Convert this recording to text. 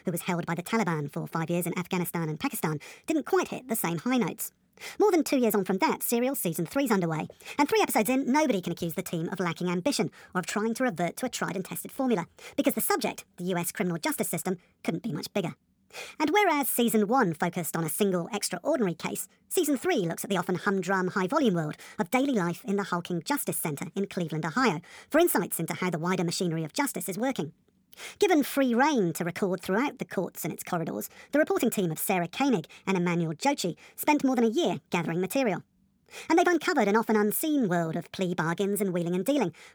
who was held by the Taliban for five years in Afghanistan and Pakistan, didn't quite hit the same high notes. More than two years on from that, serial season three's underway. And three episodes in, nobody can accuse the team of lacking ambition or of trying to revert to a tried and tested formula, because the subject, the US criminal justice system, couldn't be much bigger. And whereas season one focused on a single extraordinary case, Season 3 looks at the often humdrum, high volume world of daily life in the Hulking Justice Center in Cleveland, Ohio, for insights into how the wider machinery of justice is working. Given free reign to record throughout the courts and its corridors, the reporting team of Sarah Koenig and Emmanuel Jochi spent more than a year gathering material. And they've uncovered an often unseen world of plea bargains and wheeling and dealing,